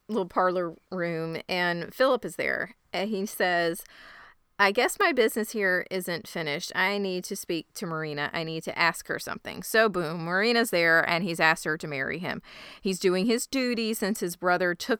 little parlor room and philip is there and he says i guess my business here isn't finished i need to speak to marina i need to ask her something so boom marina's there and he's asked her to marry him he's doing his duty since his brother